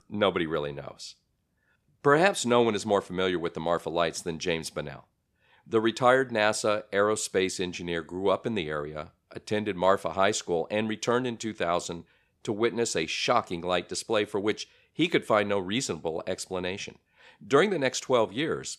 nobody really knows. Perhaps no one is more familiar with the Marfa lights than James Bonnell. The retired NASA aerospace engineer grew up in the area, attended Marfa High School, and returned in 2000 to witness a shocking light display for which he could find no reasonable explanation. During the next twelve years,